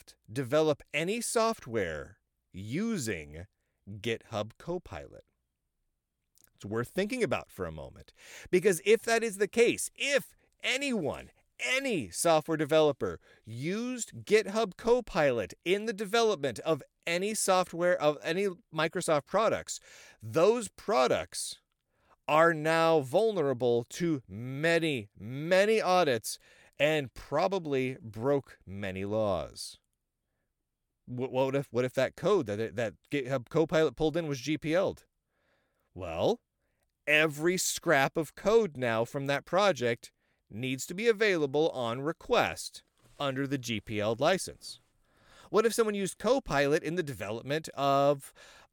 develop any software using GitHub Copilot? It's worth thinking about for a moment. Because if that is the case, if anyone, any software developer used GitHub Copilot in the development of any software of any Microsoft products; those products are now vulnerable to many, many audits and probably broke many laws. What, what if what if that code that that GitHub Copilot pulled in was GPL'd? Well, every scrap of code now from that project needs to be available on request under the GPL license. What if someone used Copilot in the development of